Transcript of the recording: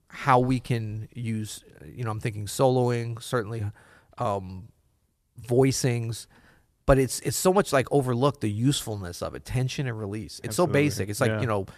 how we can use you know i'm thinking soloing certainly um, voicings but it's it's so much like overlooked the usefulness of it tension and release it's Absolutely. so basic it's like yeah. you know